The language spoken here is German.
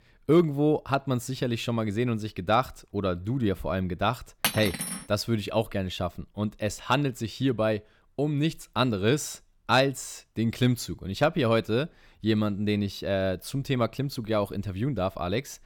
irgendwo hat man es sicherlich schon mal gesehen und sich gedacht oder du dir vor allem gedacht, hey, das würde ich auch gerne schaffen und es handelt sich hierbei um nichts anderes als den Klimmzug. Und ich habe hier heute jemanden, den ich äh, zum Thema Klimmzug ja auch interviewen darf, Alex.